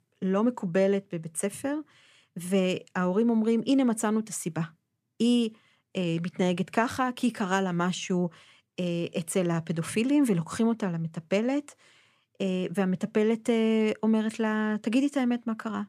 לא מקובלת בבית ספר, וההורים אומרים, הנה מצאנו את הסיבה. היא מתנהגת ככה כי היא קרה לה משהו אצל הפדופילים, ולוקחים אותה למטפלת, והמטפלת אומרת לה, תגידי את האמת, מה קרה?